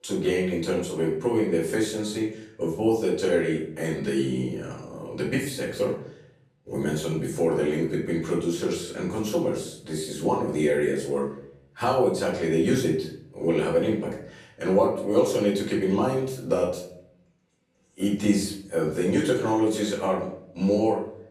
to gain in terms of improving the efficiency of both the dairy and the, uh, the beef sector. we mentioned before the link between producers and consumers. this is one of the areas where how exactly they use it will have an impact. and what we also need to keep in mind that it is uh, the new technologies are more